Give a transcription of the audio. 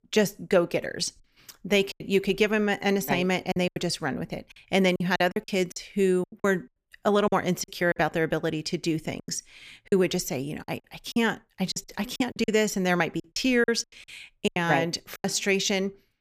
just go-getters they could you could give them an assignment right. and they would just run with it and then you had other kids who were a little more insecure about their ability to do things who would just say you know i, I can't i just i can't do this and there might be tears and right. frustration